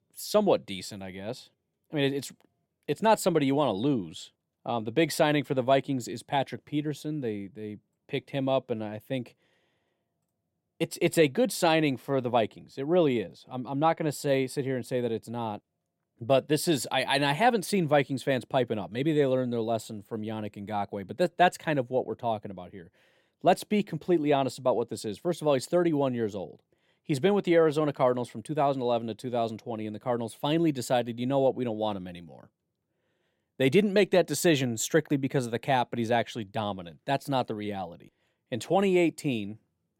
somewhat decent i guess i mean it's it's not somebody you want to lose um, the big signing for the vikings is patrick peterson they they picked him up and i think it's it's a good signing for the vikings it really is i'm, I'm not going to say sit here and say that it's not but this is, I, and I haven't seen Vikings fans piping up. Maybe they learned their lesson from Yannick and Gakway, but that, that's kind of what we're talking about here. Let's be completely honest about what this is. First of all, he's 31 years old. He's been with the Arizona Cardinals from 2011 to 2020, and the Cardinals finally decided, you know what, we don't want him anymore. They didn't make that decision strictly because of the cap, but he's actually dominant. That's not the reality. In 2018,